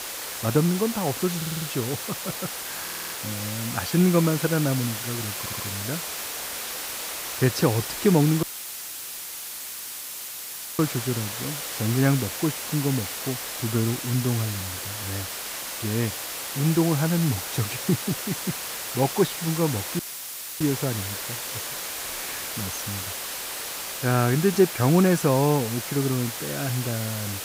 맛없는 건다 없어지죠. 어, 맛있는 것만 살아남으니까 그럴 겁니다. 대체 어떻게 먹는 걸 조절하죠. 전 그냥 먹고 싶은 거 먹고 두 배로 운동할랍니다. 네, 이게 운동을 하는 목적이 먹고 싶은 거 먹기 위해서 아닙니까? 맞습니다. 야, 근데 이제 병원에서 5kg을 빼야